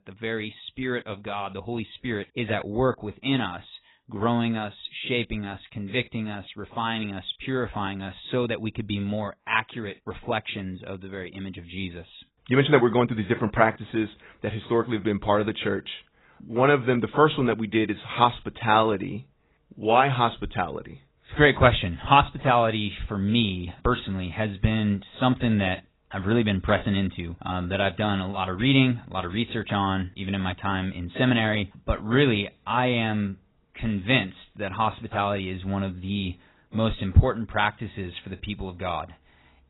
the very Spirit of God, the Holy Spirit, is at work within us, growing us, shaping us, convicting us, refining us, purifying us, so that we could be more accurate reflections of the very image of Jesus. You mentioned that we're going through these different practices that historically have been part of the church. One of them, the first one that we did, is hospitality. Why hospitality? It's a great question. Hospitality for me personally has been something that I've really been pressing into, um, that I've done a lot of reading, a lot of research on, even in my time in seminary. But really, I am convinced that hospitality is one of the most important practices for the people of God.